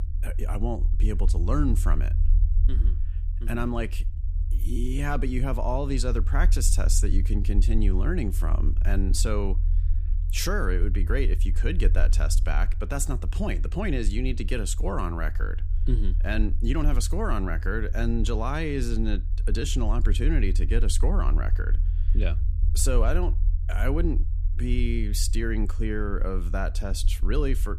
I won't be able to learn from it mm-hmm. and I'm like yeah but you have all these other practice tests that you can continue learning from and so sure it would be great if you could get that test back but that's not the point the point is you need to get a score on record mm-hmm. and you don't have a score on record and July is an additional opportunity to get a score on record yeah. So I don't I wouldn't be steering clear of that test really for